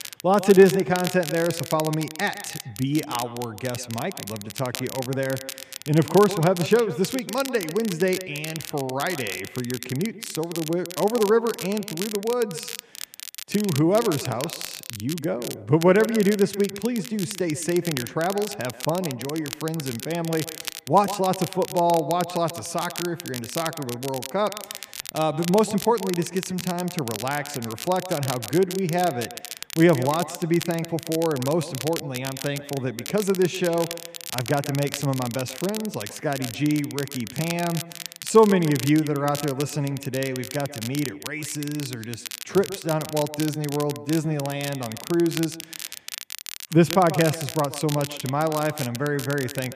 Lots of Disney content there, so follow me at Be Our Guest Mike. would love to talk to you over there. And of course, we'll have the shows this week—Monday, Wednesday, and Friday—for your commutes over the over the river and through the woods to whoever's house you go. But whatever you do this week, please do stay safe in your travels. Have fun, enjoy your friends and family, watch lots of football, watch lots of soccer if you're into soccer with World Cup. Uh, but most importantly, just get some time to relax and reflect on how good we have it. We have lots to be thankful for, and most importantly, I'm thankful that because of this show. I've got to make some of my best friends like Scotty G, Ricky Pam. So many of you that are out there listening today, we've got to meet at races or just trips down at Walt Disney World, Disneyland on cruises. This podcast has brought so much to my life, and I'm very, very